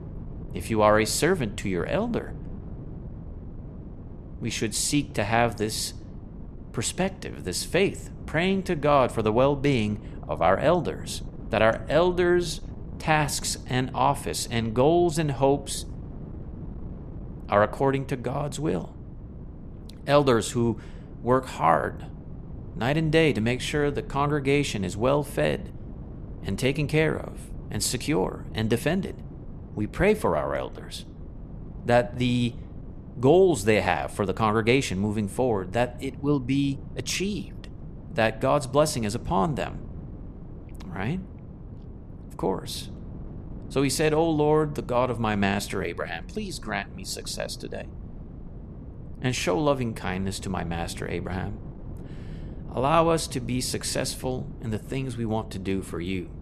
If you are a servant to your elder, we should seek to have this perspective, this faith, praying to God for the well being of our elders, that our elders tasks and office and goals and hopes are according to God's will elders who work hard night and day to make sure the congregation is well fed and taken care of and secure and defended we pray for our elders that the goals they have for the congregation moving forward that it will be achieved that God's blessing is upon them right course so he said o oh lord the god of my master abraham please grant me success today. and show loving kindness to my master abraham allow us to be successful in the things we want to do for you